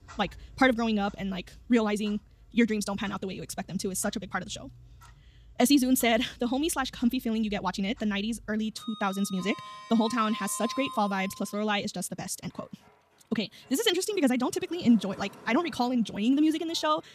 Like part of growing up and like realizing your dreams don't pan out the way you expect them to is such a big part of the show. Essie Zun said, "The homie comfy feeling you get watching it, the '90s early 2000s music, the whole town has such great fall vibes. Plus, Lorelei is just the best." End quote. Okay, this is interesting because I don't typically enjoy like I don't recall enjoying the music in this show,